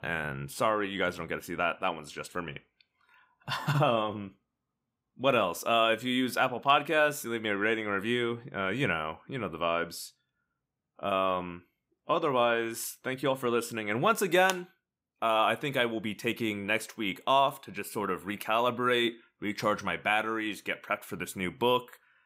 and sorry you guys don't get to see that, that one's just for me. Um... What else? Uh, if you use Apple Podcasts, you leave me a rating or review. Uh, you know, you know the vibes. Um, otherwise, thank you all for listening. And once again, uh, I think I will be taking next week off to just sort of recalibrate, recharge my batteries, get prepped for this new book.